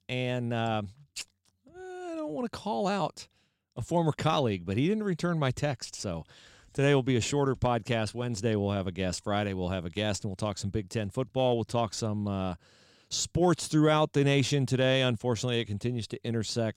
and, uh, I don't want to call out a former colleague, but he didn't return my text. So today will be a shorter podcast. Wednesday. We'll have a guest Friday. We'll have a guest and we'll talk some big 10 football. We'll talk some, uh, Sports throughout the nation today. Unfortunately, it continues to